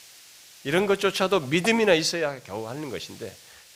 이런 것조차도 믿음이나 있어야 겨우 하는 것인데